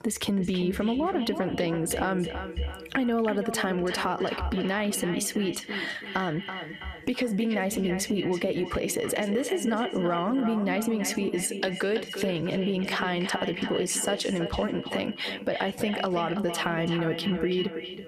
This can be from a lot of different things. Um, I know a lot of the time we're taught, like, be nice and be sweet, um, because being nice and being sweet will get you places. And this is not wrong. Being nice and being sweet is a good thing, and being kind to other people is such an important thing. But I think a lot of the time, you know, it can breed